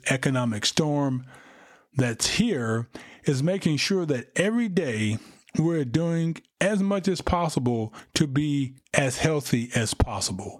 economic storm that's here is making sure that every day we're doing as much as possible to be as healthy as possible.